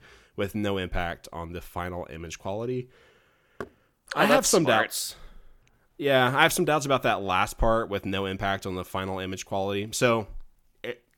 with no impact on the final image quality. Oh, I have some smart. doubts. Yeah, I have some doubts about that last part with no impact on the final image quality. So,